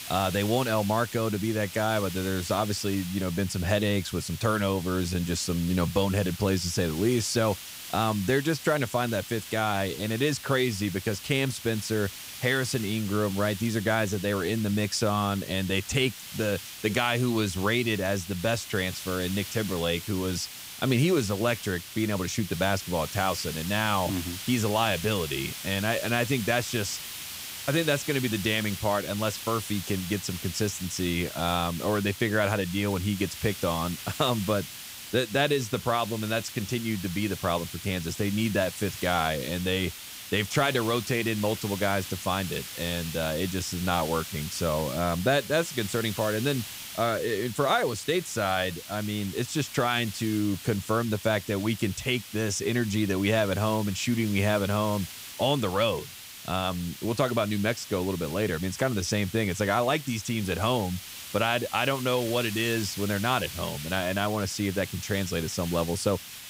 Uh, they want el Marco to be that guy, but there's obviously you know been some headaches with some turnovers and just some you know boneheaded plays to say the least. So um, they're just trying to find that fifth guy, and it is crazy because Cam Spencer, Harrison Ingram, right? These are guys that they were in the mix on, and they take the the guy who was rated as the best transfer and. Nick Timberlake, who was—I mean, he was electric—being able to shoot the basketball at Towson, and now mm-hmm. he's a liability. And I and I think that's just—I think that's going to be the damning part, unless Furphy can get some consistency um, or they figure out how to deal when he gets picked on. Um, but that—that is the problem, and that's continued to be the problem for Kansas. They need that fifth guy, and they. They've tried to rotate in multiple guys to find it, and uh, it just is not working. So um, that that's a concerning part. And then uh, it, for Iowa State side, I mean, it's just trying to confirm the fact that we can take this energy that we have at home and shooting we have at home on the road. Um, we'll talk about New Mexico a little bit later. I mean, it's kind of the same thing. It's like I like these teams at home. But I'd, I don't know what it is when they're not at home, and I and I want to see if that can translate at some level. So